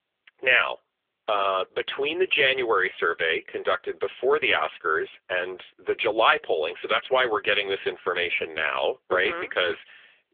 Now, uh, between the january survey conducted before the oscars and the july polling so that's why we're getting this information now right mm-hmm. because